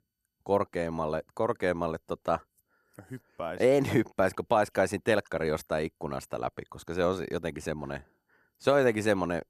korkeammalle. korkeammalle tota... En hyppäisi, kun paiskaisin telkkari jostain ikkunasta läpi, koska se on jotenkin semmoinen, se on jotenkin semmoinen